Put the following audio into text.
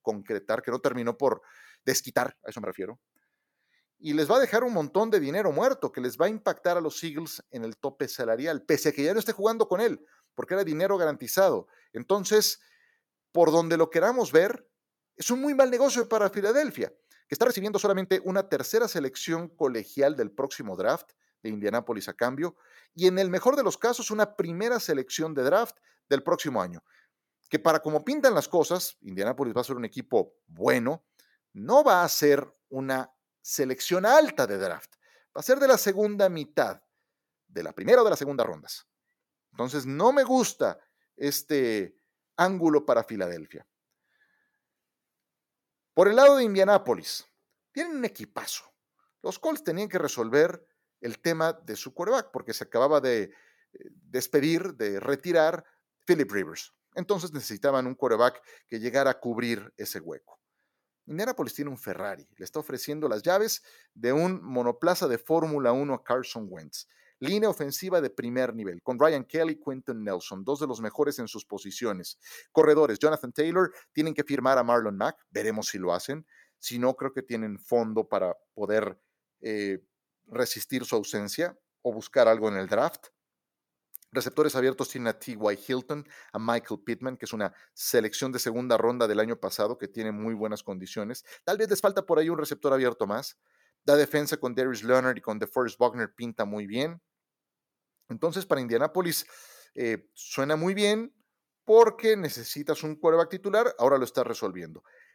concretar, que no terminó por desquitar, a eso me refiero, y les va a dejar un montón de dinero muerto, que les va a impactar a los Eagles en el tope salarial, pese a que ya no esté jugando con él, porque era dinero garantizado. Entonces, por donde lo queramos ver, es un muy mal negocio para Filadelfia, que está recibiendo solamente una tercera selección colegial del próximo draft. De Indianápolis a cambio, y en el mejor de los casos, una primera selección de draft del próximo año. Que para como pintan las cosas, Indianápolis va a ser un equipo bueno, no va a ser una selección alta de draft, va a ser de la segunda mitad de la primera o de las segundas rondas. Entonces, no me gusta este ángulo para Filadelfia. Por el lado de Indianápolis, tienen un equipazo. Los Colts tenían que resolver. El tema de su coreback, porque se acababa de, de despedir, de retirar, Philip Rivers. Entonces necesitaban un coreback que llegara a cubrir ese hueco. Minneapolis tiene un Ferrari. Le está ofreciendo las llaves de un monoplaza de Fórmula 1 a Carson Wentz. Línea ofensiva de primer nivel, con Ryan Kelly y Quinton Nelson, dos de los mejores en sus posiciones. Corredores, Jonathan Taylor, tienen que firmar a Marlon Mack. Veremos si lo hacen. Si no, creo que tienen fondo para poder. Eh, resistir su ausencia o buscar algo en el draft receptores abiertos tiene a T.Y. Hilton a Michael Pittman que es una selección de segunda ronda del año pasado que tiene muy buenas condiciones, tal vez les falta por ahí un receptor abierto más da defensa con Darius Leonard y con DeForest Wagner, pinta muy bien entonces para Indianapolis eh, suena muy bien porque necesitas un quarterback titular, ahora lo está resolviendo,